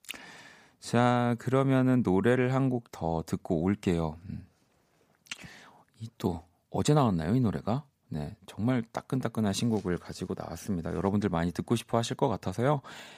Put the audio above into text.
음. 자, 그러면은 노래를 한곡더 듣고 올게요. 음. 이또 어제 나왔나요 이 노래가? 네 정말 따끈따끈한 신곡을 가지고 나왔습니다 여러분들 많이 듣고 싶어 하실 것 같아서요